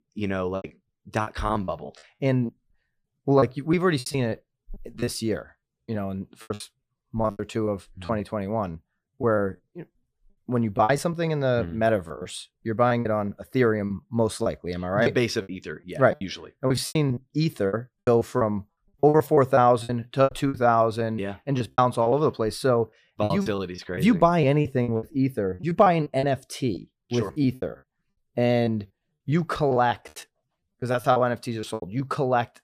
you know, like dot com bubble. And well, like we've already seen it this year, you know, in the first month or two of mm-hmm. 2021, where you know, when you buy something in the mm-hmm. metaverse, you're buying it on Ethereum, most likely. Am I right? The base of Ether, yeah, right. Usually, and we've seen Ether go from over four thousand to two thousand yeah. and just bounce all over the place. So volatility's if you, crazy. If you buy anything with ether, you buy an NFT with sure. ether and you collect because that's how NFTs are sold. You collect